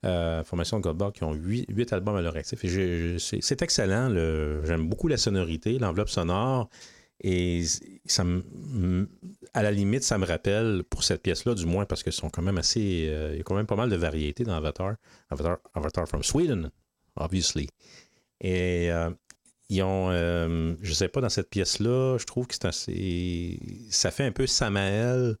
euh, formation de Goldberg qui ont huit, huit albums à leur actif je, je, c'est, c'est excellent le, j'aime beaucoup la sonorité l'enveloppe sonore et ça, à la limite, ça me rappelle pour cette pièce-là, du moins, parce qu'il sont quand même assez. Euh, il y a quand même pas mal de variétés dans Avatar. Avatar. Avatar from Sweden, obviously. Et euh, ils ont.. Euh, je sais pas, dans cette pièce-là, je trouve que c'est assez.. ça fait un peu Samael,